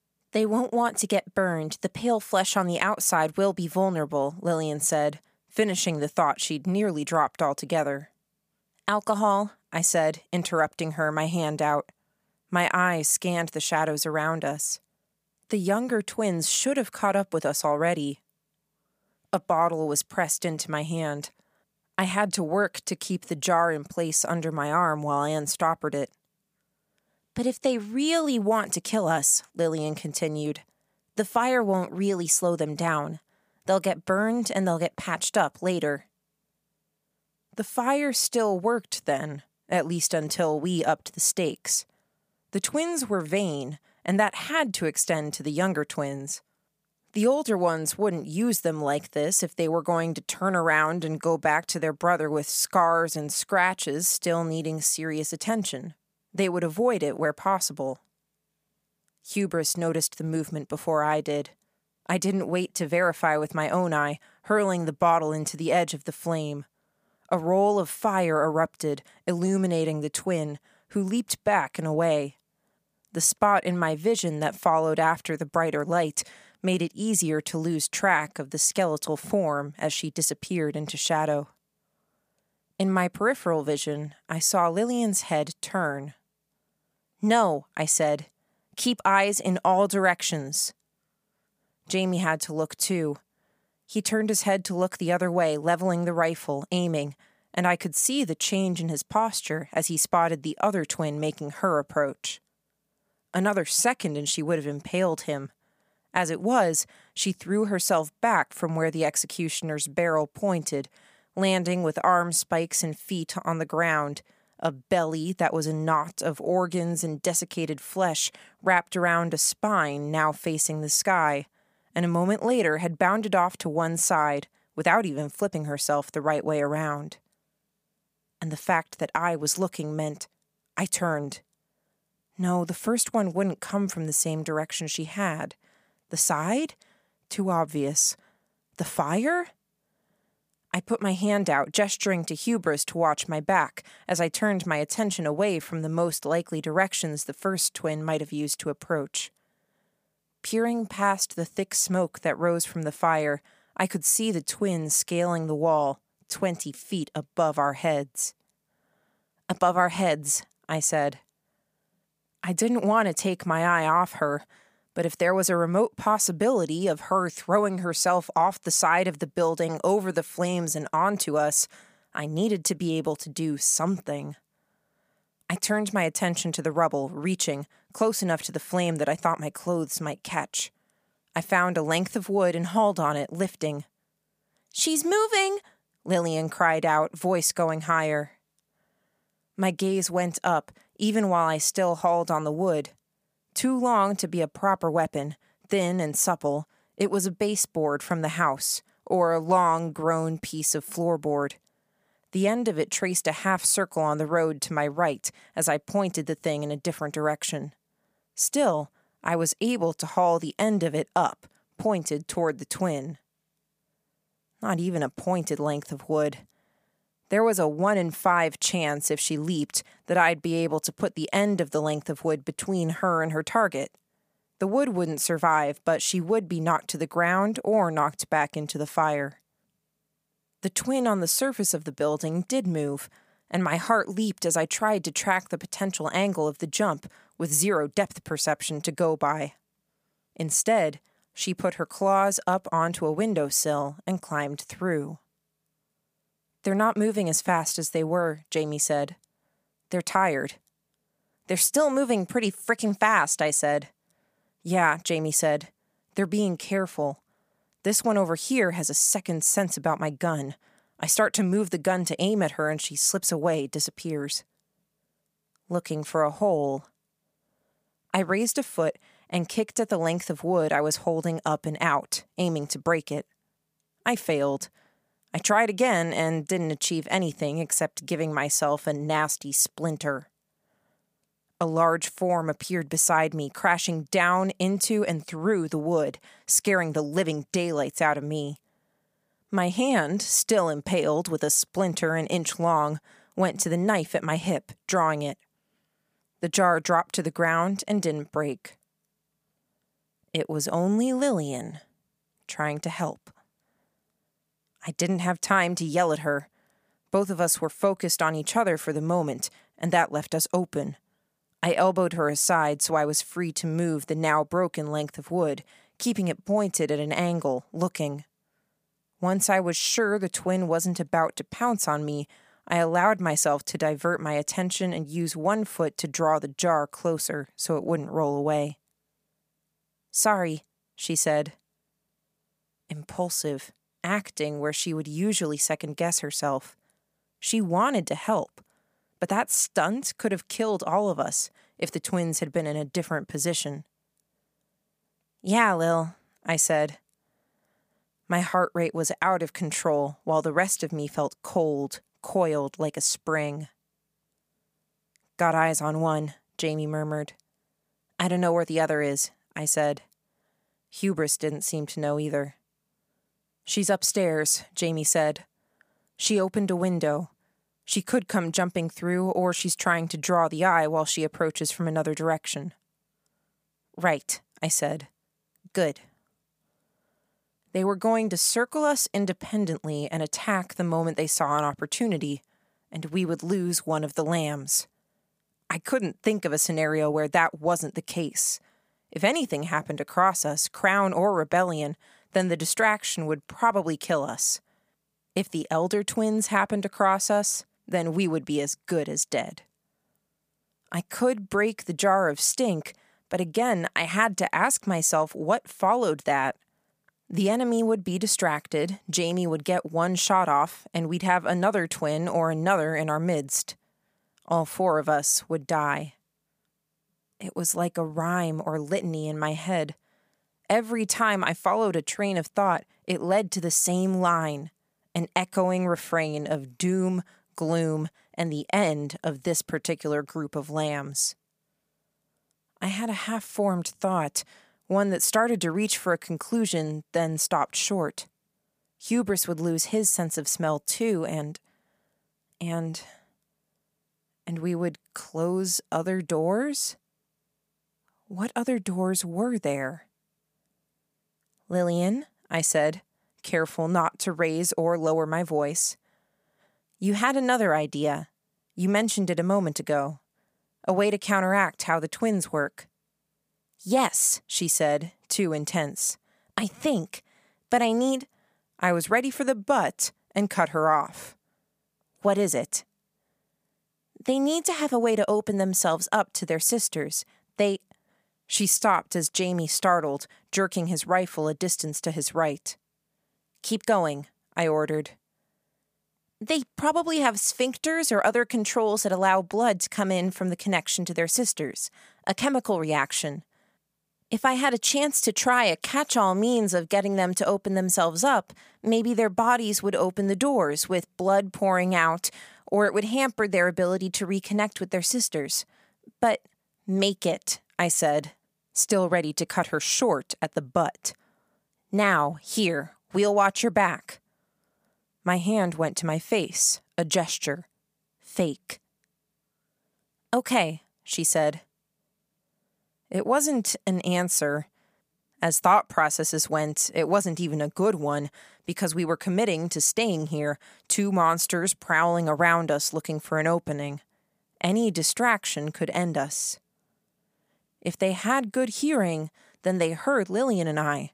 They won't want to get burned. The pale flesh on the outside will be vulnerable, Lillian said, finishing the thought she'd nearly dropped altogether. Alcohol, I said, interrupting her, my hand out. My eyes scanned the shadows around us. The younger twins should have caught up with us already. A bottle was pressed into my hand. I had to work to keep the jar in place under my arm while Ann stoppered it. But if they really want to kill us, Lillian continued, the fire won't really slow them down. They'll get burned and they'll get patched up later. The fire still worked then, at least until we upped the stakes. The twins were vain, and that had to extend to the younger twins. The older ones wouldn't use them like this if they were going to turn around and go back to their brother with scars and scratches still needing serious attention. They would avoid it where possible. Hubris noticed the movement before I did. I didn't wait to verify with my own eye, hurling the bottle into the edge of the flame. A roll of fire erupted, illuminating the twin, who leaped back and away. The spot in my vision that followed after the brighter light made it easier to lose track of the skeletal form as she disappeared into shadow in my peripheral vision i saw lillian's head turn no i said keep eyes in all directions jamie had to look too he turned his head to look the other way leveling the rifle aiming and i could see the change in his posture as he spotted the other twin making her approach another second and she would have impaled him. As it was, she threw herself back from where the executioner's barrel pointed, landing with arm spikes and feet on the ground, a belly that was a knot of organs and desiccated flesh wrapped around a spine now facing the sky, and a moment later had bounded off to one side without even flipping herself the right way around. And the fact that I was looking meant I turned. No, the first one wouldn't come from the same direction she had the side, too obvious. the fire? i put my hand out, gesturing to hubris to watch my back as i turned my attention away from the most likely directions the first twin might have used to approach. peering past the thick smoke that rose from the fire, i could see the twins scaling the wall 20 feet above our heads. above our heads, i said. i didn't want to take my eye off her. But if there was a remote possibility of her throwing herself off the side of the building, over the flames, and onto us, I needed to be able to do something. I turned my attention to the rubble, reaching, close enough to the flame that I thought my clothes might catch. I found a length of wood and hauled on it, lifting. She's moving! Lillian cried out, voice going higher. My gaze went up, even while I still hauled on the wood. Too long to be a proper weapon, thin and supple, it was a baseboard from the house, or a long grown piece of floorboard. The end of it traced a half circle on the road to my right as I pointed the thing in a different direction. Still I was able to haul the end of it up, pointed toward the twin. Not even a pointed length of wood. There was a one in five chance, if she leaped, that I'd be able to put the end of the length of wood between her and her target. The wood wouldn't survive, but she would be knocked to the ground or knocked back into the fire. The twin on the surface of the building did move, and my heart leaped as I tried to track the potential angle of the jump with zero depth perception to go by. Instead, she put her claws up onto a windowsill and climbed through. They're not moving as fast as they were, Jamie said. They're tired. They're still moving pretty freaking fast, I said. Yeah, Jamie said. They're being careful. This one over here has a second sense about my gun. I start to move the gun to aim at her, and she slips away, disappears. Looking for a hole. I raised a foot and kicked at the length of wood I was holding up and out, aiming to break it. I failed. I tried again and didn't achieve anything except giving myself a nasty splinter. A large form appeared beside me, crashing down into and through the wood, scaring the living daylights out of me. My hand, still impaled with a splinter an inch long, went to the knife at my hip, drawing it. The jar dropped to the ground and didn't break. It was only Lillian trying to help. I didn't have time to yell at her. Both of us were focused on each other for the moment, and that left us open. I elbowed her aside so I was free to move the now broken length of wood, keeping it pointed at an angle, looking. Once I was sure the twin wasn't about to pounce on me, I allowed myself to divert my attention and use one foot to draw the jar closer so it wouldn't roll away. Sorry, she said. Impulsive. Acting where she would usually second guess herself. She wanted to help, but that stunt could have killed all of us if the twins had been in a different position. Yeah, Lil, I said. My heart rate was out of control while the rest of me felt cold, coiled like a spring. Got eyes on one, Jamie murmured. I don't know where the other is, I said. Hubris didn't seem to know either. She's upstairs, Jamie said. She opened a window. She could come jumping through or she's trying to draw the eye while she approaches from another direction. Right, I said. Good. They were going to circle us independently and attack the moment they saw an opportunity, and we would lose one of the lambs. I couldn't think of a scenario where that wasn't the case. If anything happened across us, crown or rebellion, then the distraction would probably kill us. If the elder twins happened to cross us, then we would be as good as dead. I could break the jar of stink, but again I had to ask myself what followed that. The enemy would be distracted, Jamie would get one shot off, and we'd have another twin or another in our midst. All four of us would die. It was like a rhyme or litany in my head. Every time I followed a train of thought, it led to the same line, an echoing refrain of doom, gloom, and the end of this particular group of lambs. I had a half formed thought, one that started to reach for a conclusion, then stopped short. Hubris would lose his sense of smell, too, and. and. and we would close other doors? What other doors were there? Lillian, I said, careful not to raise or lower my voice. You had another idea. You mentioned it a moment ago. A way to counteract how the twins work. Yes, she said, too intense. I think. But I need. I was ready for the but and cut her off. What is it? They need to have a way to open themselves up to their sisters. They. She stopped as Jamie, startled. Jerking his rifle a distance to his right. Keep going, I ordered. They probably have sphincters or other controls that allow blood to come in from the connection to their sisters, a chemical reaction. If I had a chance to try a catch all means of getting them to open themselves up, maybe their bodies would open the doors with blood pouring out, or it would hamper their ability to reconnect with their sisters. But make it, I said. Still ready to cut her short at the butt. Now, here, we'll watch your back. My hand went to my face, a gesture. Fake. Okay, she said. It wasn't an answer. As thought processes went, it wasn't even a good one, because we were committing to staying here, two monsters prowling around us looking for an opening. Any distraction could end us. If they had good hearing, then they heard Lillian and I.